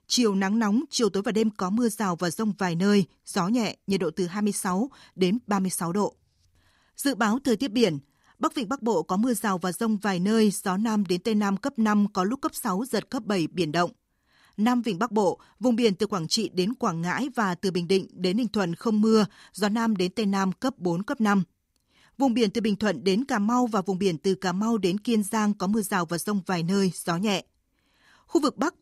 chiều nắng nóng, chiều tối và đêm có mưa rào và rông vài nơi, gió nhẹ, nhiệt độ từ 26 đến 36 độ. Dự báo thời tiết biển, Bắc Vịnh Bắc Bộ có mưa rào và rông vài nơi, gió Nam đến Tây Nam cấp 5, có lúc cấp 6, giật cấp 7, biển động. Nam Vịnh Bắc Bộ, vùng biển từ Quảng Trị đến Quảng Ngãi và từ Bình Định đến Ninh Thuận không mưa, gió Nam đến Tây Nam cấp 4, cấp 5. Vùng biển từ Bình Thuận đến Cà Mau và vùng biển từ Cà Mau đến Kiên Giang có mưa rào và rông vài nơi, gió nhẹ, Khu vực Bắc